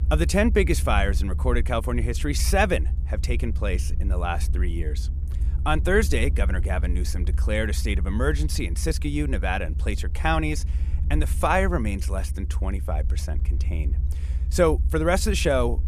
Of the 10 biggest fires in recorded California history, seven have taken place in the last three years. On Thursday, Governor Gavin Newsom declared a state of emergency in Siskiyou, Nevada, and Placer counties, and the fire remains less than 25% contained. So, for the rest of the show,